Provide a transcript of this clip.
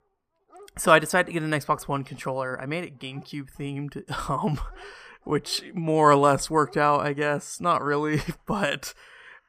so I decided to get an Xbox One controller. I made it GameCube themed, um which more or less worked out, I guess. Not really, but